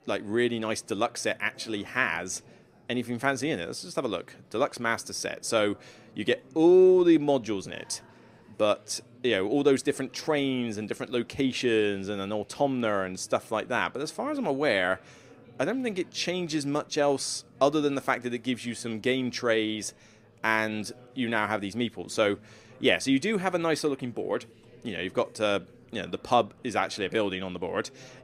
like really nice deluxe set actually has anything fancy in it. Let's just have a look. Deluxe Master Set. So you get all the modules in it, but you know, all those different trains and different locations and an autumner and stuff like that. But as far as I'm aware, I don't think it changes much else other than the fact that it gives you some game trays and you now have these meeples so yeah so you do have a nicer looking board you know you've got uh, you know, the pub is actually a building on the board